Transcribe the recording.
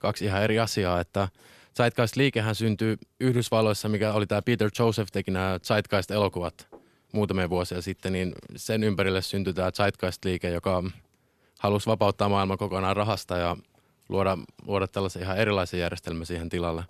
kaksi ihan eri asiaa, että Zeitgeist-liikehän syntyi Yhdysvalloissa, mikä oli tämä Peter Joseph teki nämä Zeitgeist-elokuvat muutamia vuosia sitten, niin sen ympärille syntyi tämä Zeitgeist-liike, joka halusi vapauttaa maailman kokonaan rahasta ja luoda, luoda tällaisen ihan erilaisen järjestelmän siihen tilalle.